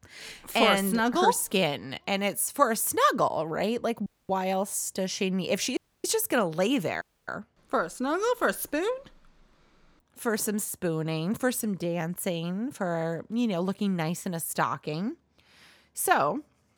and a snuggle? her skin. And it's for a snuggle, right? Like, why else does she need, if she's just going to lay there for a snuggle, for a spoon, for some spooning, for some dancing, for, you know, looking nice in a stocking. So